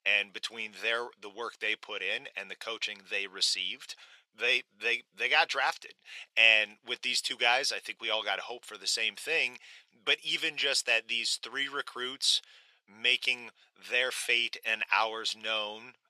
and between their the work they put in and the coaching they received they they they got drafted and with these two guys, I think we all got to hope for the same thing. But even just that these three recruits making their fate and ours known